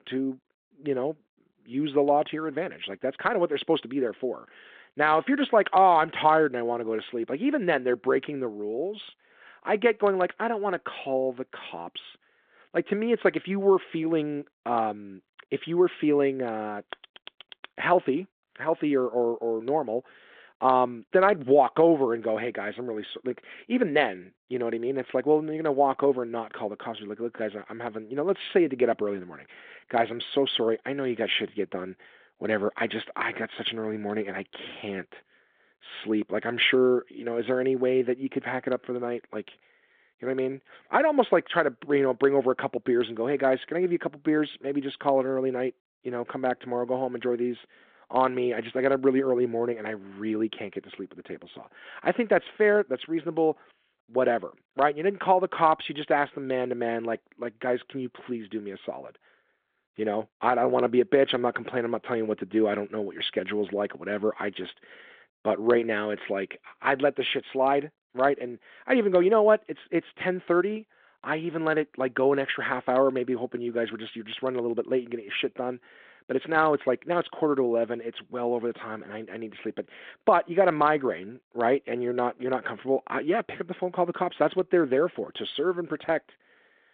to you know." use the law to your advantage like that's kind of what they're supposed to be there for now if you're just like oh i'm tired and i want to go to sleep like even then they're breaking the rules i get going like i don't want to call the cops like to me it's like if you were feeling um if you were feeling uh healthy healthy or or, or normal um, then I'd walk over and go, "Hey guys, I'm really sorry. like even then, you know what I mean? It's like, well, then you're gonna walk over and not call the cops. You're like, look, guys, I'm having, you know, let's just say you had to get up early in the morning, guys, I'm so sorry. I know you got shit to get done, whatever. I just, I got such an early morning and I can't sleep. Like, I'm sure, you know, is there any way that you could pack it up for the night? Like, you know what I mean? I'd almost like try to, bring, you know, bring over a couple beers and go, "Hey guys, can I give you a couple beers? Maybe just call it an early night. You know, come back tomorrow, go home, enjoy these." on me I just I got a really early morning and I really can't get to sleep with the table saw. I think that's fair, that's reasonable, whatever. Right? You didn't call the cops, you just asked the man to man like like guys, can you please do me a solid? You know, I don't want to be a bitch. I'm not complaining, I'm not telling you what to do. I don't know what your schedule is like or whatever. I just but right now it's like I'd let the shit slide, right? And I'd even go, "You know what? It's it's 10 30 I even let it like go an extra half hour maybe hoping you guys were just you're just running a little bit late and getting your shit done. But it's now. It's like now. It's quarter to eleven. It's well over the time, and I, I need to sleep. But, but you got a migraine, right? And you're not you're not comfortable. I, yeah, pick up the phone, call the cops. That's what they're there for—to serve and protect,